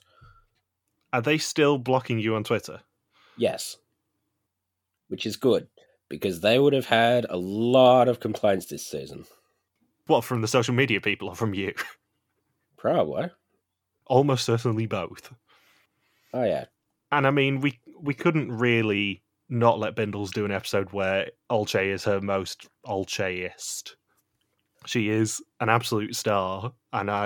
Are they still blocking you on Twitter? Yes. Which is good because they would have had a lot of complaints this season. What from the social media people or from you? Probably almost certainly both. Oh yeah. And I mean we we couldn't really not let bindles do an episode where olche is her most olcheist she is an absolute star and